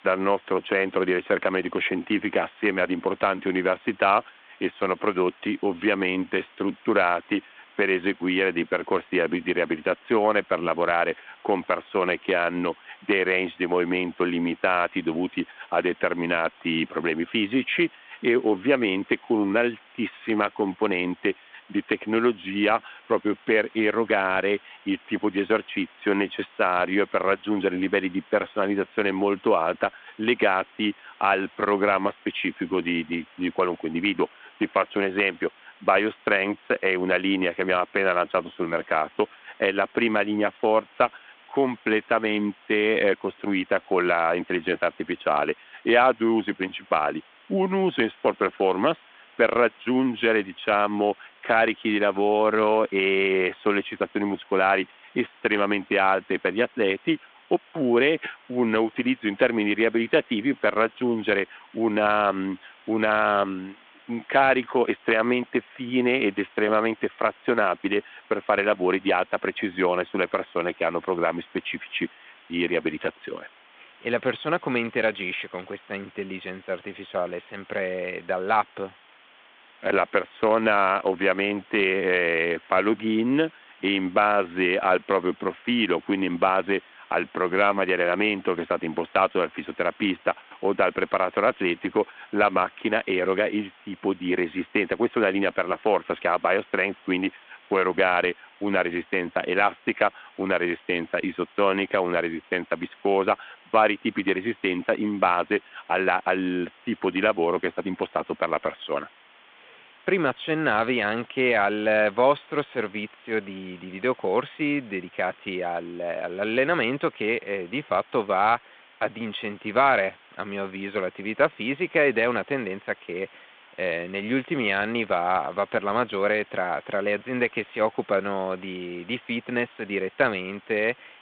dal nostro centro di ricerca medico-scientifica assieme ad importanti università. E sono prodotti ovviamente strutturati per eseguire dei percorsi di, ab- di riabilitazione, per lavorare con persone che hanno dei range di movimento limitati dovuti a determinati problemi fisici. E ovviamente con un'altissima componente di tecnologia, proprio per erogare il tipo di esercizio necessario e per raggiungere livelli di personalizzazione molto alta legati al programma specifico di, di, di qualunque individuo. Ti faccio un esempio, BioStrength è una linea che abbiamo appena lanciato sul mercato, è la prima linea forza completamente eh, costruita con l'intelligenza artificiale e ha due usi principali, un uso in sport performance per raggiungere diciamo, carichi di lavoro e sollecitazioni muscolari estremamente alte per gli atleti oppure un utilizzo in termini riabilitativi per raggiungere una... una un carico estremamente fine ed estremamente frazionabile per fare lavori di alta precisione sulle persone che hanno programmi specifici di riabilitazione. E la persona come interagisce con questa intelligenza artificiale? Sempre dall'app? La persona ovviamente fa login e in base al proprio profilo, quindi in base a al programma di allenamento che è stato impostato dal fisioterapista o dal preparatore atletico, la macchina eroga il tipo di resistenza. Questa è una linea per la forza, si chiama biostrength, quindi può erogare una resistenza elastica, una resistenza isotonica, una resistenza viscosa, vari tipi di resistenza in base alla, al tipo di lavoro che è stato impostato per la persona. Prima accennavi anche al vostro servizio di, di videocorsi dedicati al, all'allenamento che eh, di fatto va ad incentivare, a mio avviso, l'attività fisica ed è una tendenza che eh, negli ultimi anni va, va per la maggiore tra, tra le aziende che si occupano di, di fitness direttamente